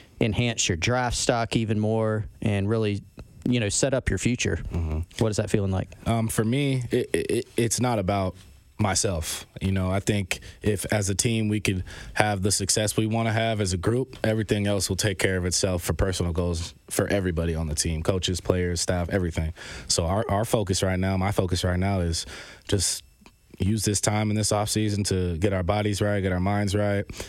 enhance your draft stock even more and really you know set up your future mm-hmm. what is that feeling like um for me it, it, it's not about myself you know I think if as a team we could have the success we want to have as a group everything else will take care of itself for personal goals for everybody on the team coaches players staff everything so our, our focus right now my focus right now is just Use this time in this offseason to get our bodies right, get our minds right.